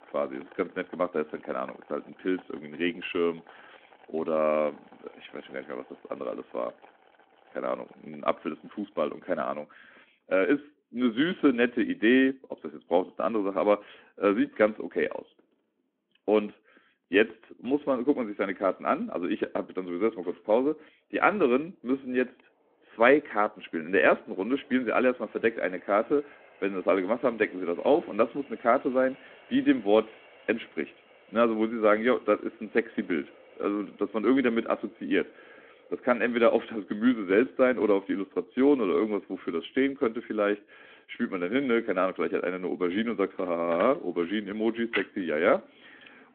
quasi. Es ist ganz nett gemacht, da ist dann keine Ahnung, ist halt ein Pilz, irgendwie ein Regenschirm oder ich weiß schon gar nicht mehr, was das andere alles war. Keine Ahnung, ein Apfel ist ein Fußball und keine Ahnung. Ist eine süße, nette Idee, ob es das jetzt braucht, ist eine andere Sache, aber sieht ganz okay aus. Und. Jetzt muss man, guckt man sich seine Karten an, also ich habe dann sowieso erstmal kurz Pause. Die anderen müssen jetzt zwei Karten spielen. In der ersten Runde spielen sie alle erstmal verdeckt eine Karte. Wenn sie das alle gemacht haben, decken sie das auf und das muss eine Karte sein, die dem Wort entspricht. Also wo sie sagen, ja, das ist ein sexy Bild, also dass man irgendwie damit assoziiert. Das kann entweder auf das Gemüse selbst sein oder auf die Illustration oder irgendwas, wofür das stehen könnte vielleicht. Spielt man dann hin, ne? keine Ahnung, vielleicht hat einer eine Aubergine und sagt, ha Aubergine-Emoji, sexy, ja ja.